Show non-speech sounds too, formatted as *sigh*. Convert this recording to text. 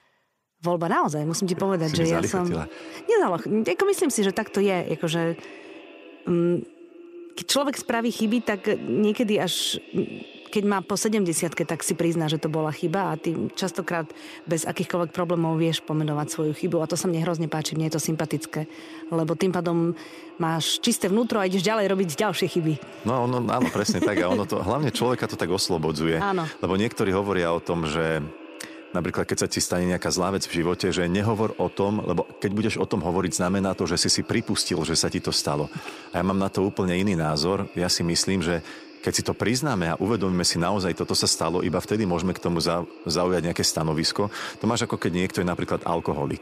Volba, naozaj, musím ti povedať, si že ja som... Nezalo, ako myslím si, že takto to je. Jako, že, m, keď človek spraví chyby, tak niekedy až m, keď má po 70, tak si prizná, že to bola chyba a tým častokrát bez akýchkoľvek problémov vieš pomenovať svoju chybu. A to sa mne hrozne páči, mne je to sympatické. Lebo tým pádom máš čisté vnútro a ideš ďalej robiť ďalšie chyby. No, no áno, presne *laughs* tak. A ono to Hlavne človeka to tak oslobodzuje. Áno. Lebo niektorí hovoria o tom, že napríklad keď sa ti stane nejaká zlá vec v živote, že nehovor o tom, lebo keď budeš o tom hovoriť, znamená to, že si si pripustil, že sa ti to stalo. A ja mám na to úplne iný názor. Ja si myslím, že keď si to priznáme a uvedomíme si naozaj toto sa stalo, iba vtedy môžeme k tomu zaujať nejaké stanovisko. To máš ako keď niekto je napríklad